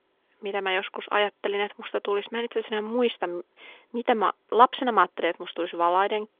mitä mä joskus ajattelin, että musta tulisi, mä en itse asiassa muista, mitä mä lapsena mä ajattelin, että musta tulisi valaiden